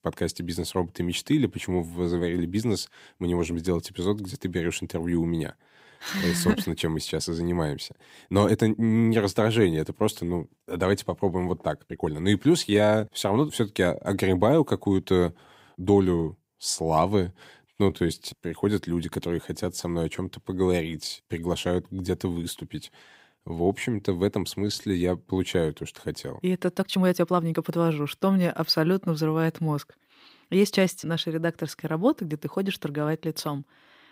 подкасте «Бизнес-роботы мечты» или почему вы заварили бизнес, мы не можем сделать эпизод, где ты берешь интервью у меня. И, собственно, чем мы сейчас и занимаемся. Но это не раздражение, это просто, ну, давайте попробуем вот так, прикольно. Ну и плюс я все равно все-таки огребаю какую-то долю славы, ну, то есть приходят люди, которые хотят со мной о чем-то поговорить, приглашают где-то выступить. В общем-то, в этом смысле я получаю то, что хотел. И это так, к чему я тебя плавненько подвожу, что мне абсолютно взрывает мозг. Есть часть нашей редакторской работы, где ты ходишь торговать лицом.